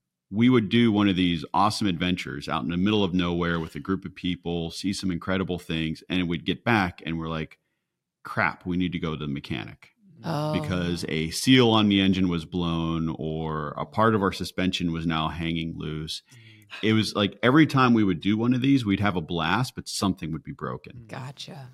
We would do one of these awesome adventures out in the middle of nowhere with a group of people, see some incredible things. And we'd get back and we're like, crap, we need to go to the mechanic oh. because a seal on the engine was blown or a part of our suspension was now hanging loose. It was like every time we would do one of these, we'd have a blast, but something would be broken. Gotcha.